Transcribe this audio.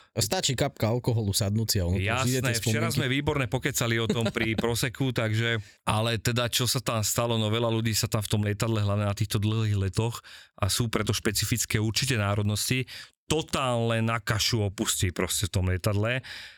Stačí kapka alkoholu sadnúci a ja ono Jasné, tie včera spomínky. sme výborne pokecali o tom pri proseku, takže, ale teda, čo sa tam stalo, no veľa ľudí sa tam v tom letadle, hlavne na týchto dlhých letoch a sú preto špecifické určite národnosti, totálne na kašu opustí proste v tom letadle